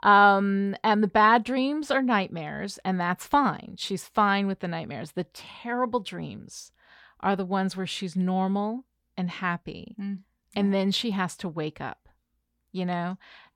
and the bad dreams are nightmares and that's fine she's fine with the nightmares the terrible dreams are the ones where she's normal and happy mm-hmm. and then she has to wake up you know